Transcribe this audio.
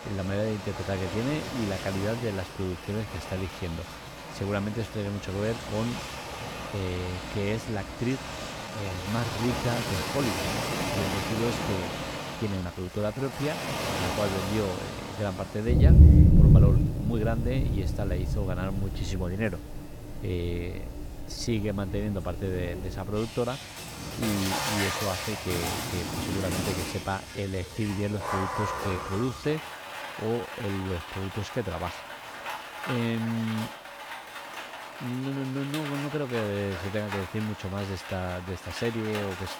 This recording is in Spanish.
la manera de interpretar que tiene y la calidad de las producciones que está eligiendo. Seguramente esto tiene mucho que ver con eh, que es la actriz eh, más rica de Hollywood. Y el motivo es que tiene una productora propia, la cual vendió eh, gran parte de ella. Por un valor muy grande y esta le hizo ganar muchísimo dinero. Eh, sigue manteniendo parte de, de esa productora y, y eso hace que, que pues seguramente, que sepa elegir bien los productos que produce o en los productos que trabaja. Eh, no, no, no, no, no creo que se tenga que decir mucho más de esta, de esta serie o que